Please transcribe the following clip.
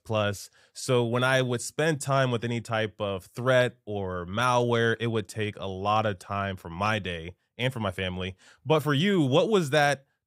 so when i would spend time with any type of threat or malware it would take a lot of time for my day and for my family. But for you, what was that